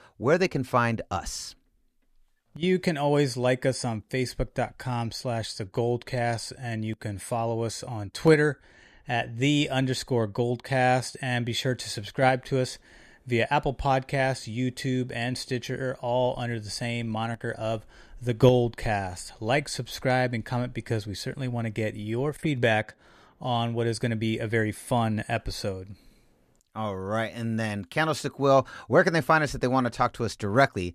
where they can find us you can always like us on Facebook.com slash the goldcast and you can follow us on Twitter at the underscore goldcast and be sure to subscribe to us via Apple Podcasts, YouTube, and Stitcher, all under the same moniker of the Goldcast. Like, subscribe and comment because we certainly want to get your feedback on what is going to be a very fun episode all right and then candlestick will where can they find us if they want to talk to us directly